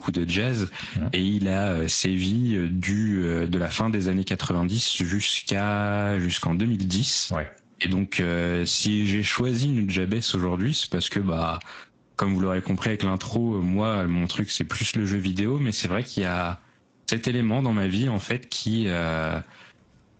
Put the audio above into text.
de jazz. Mmh. Et il a euh, sévi euh, du, euh, de la fin des années 90 jusqu'à... jusqu'en 2010. Ouais. Et donc, euh, si j'ai choisi une Nudjabes aujourd'hui, c'est parce que, bah, comme vous l'aurez compris avec l'intro, moi, mon truc, c'est plus le jeu vidéo, mais c'est vrai qu'il y a. Cet élément dans ma vie, en fait, qui, euh, euh,